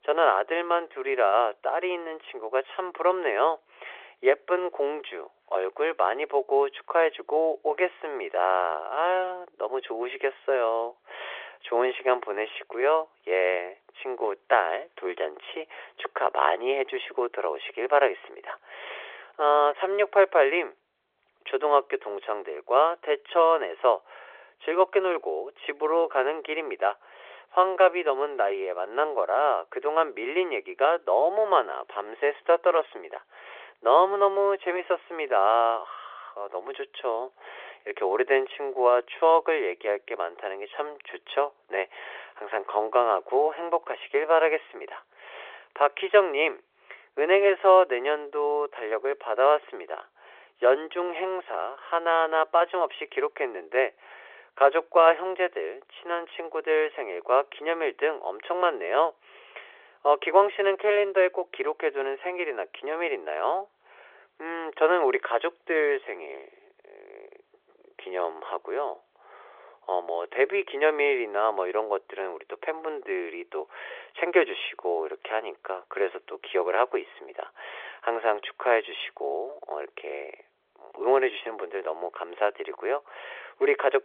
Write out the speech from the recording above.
저는 아들만 둘이라 딸이 있는 친구가 참 부럽네요. 예쁜 공주, 얼굴 많이 보고 축하해주고 오겠습니다. 아, 너무 좋으시겠어요. 좋은 시간 보내시고요. 예, 친구, 딸, 돌잔치 축하 많이 해주시고 들어오시길 바라겠습니다. 아, 3688님, 초등학교 동창들과 대천에서 즐겁게 놀고 집으로 가는 길입니다. 환갑이 넘은 나이에 만난 거라 그동안 밀린 얘기가 너무 많아 밤새 수다 떨었습니다. 너무 너무 재밌었습니다. 아, 너무 좋죠. 이렇게 오래된 친구와 추억을 얘기할 게 많다는 게참 좋죠. 네, 항상 건강하고 행복하시길 바라겠습니다. 박희정님, 은행에서 내년도 달력을 받아왔습니다. 연중 행사 하나하나 빠짐없이 기록했는데. 가족과 형제들, 친한 친구들 생일과 기념일 등 엄청 많네요. 어, 기광 씨는 캘린더에 꼭 기록해두는 생일이나 기념일 있나요? 음, 저는 우리 가족들 생일, 기념하고요. 어, 뭐, 데뷔 기념일이나 뭐 이런 것들은 우리 또 팬분들이 또 챙겨주시고 이렇게 하니까 그래서 또 기억을 하고 있습니다. 항상 축하해주시고, 어, 이렇게. 응원해주시는 분들 너무 감사드리고요. 우리